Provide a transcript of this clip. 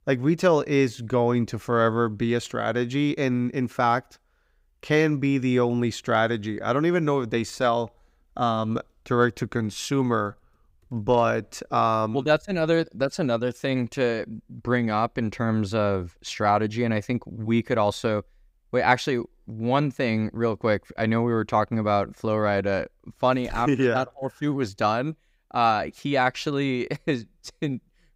Like, retail is going to forever be a strategy, and in fact, can be the only strategy. I don't even know if they sell, um, direct to consumer. But um well that's another that's another thing to bring up in terms of strategy. And I think we could also wait, actually one thing real quick. I know we were talking about Flowride funny after yeah. that whole was done, uh he actually